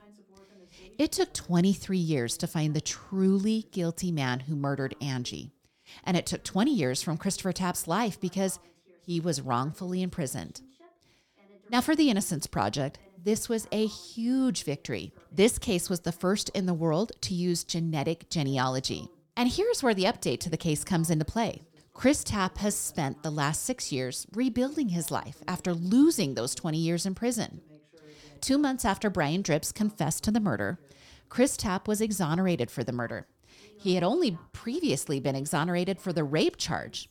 It took 23 years to find the truly guilty man who murdered Angie, and it took 20 years from Christopher Tapp's life because he was wrongfully imprisoned. Now, for the Innocence Project, this was a huge victory. This case was the first in the world to use genetic genealogy. And here's where the update to the case comes into play. Chris Tapp has spent the last six years rebuilding his life after losing those 20 years in prison. Two months after Brian Drips confessed to the murder, Chris Tapp was exonerated for the murder. He had only previously been exonerated for the rape charge.